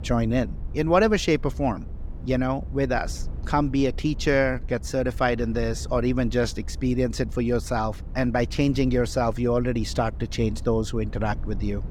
join in in whatever shape or form. You know, with us, come be a teacher, get certified in this, or even just experience it for yourself. And by changing yourself, you already start to change those who interact with you.